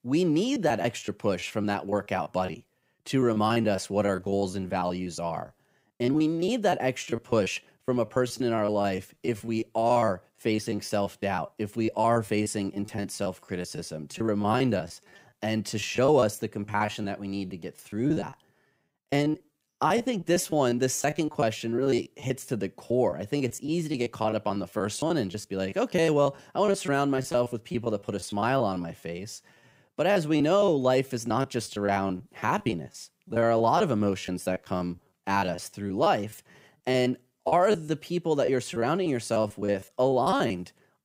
we need that extra push from that workout buddy to remind us what our goals and values are. And we need that extra push from a person in our life if we are facing self-doubt, if we are facing intense self-criticism to remind us and to show us the compassion that we need to get through that. And I think this one, this second question really hits to the core. I think it's easy to get caught up on the first one and just be like, okay, well, I want to surround myself with people that put a smile on my face. But as we know, life is not just around happiness. There are a lot of emotions that come at us through life. And are the people that you're surrounding yourself with aligned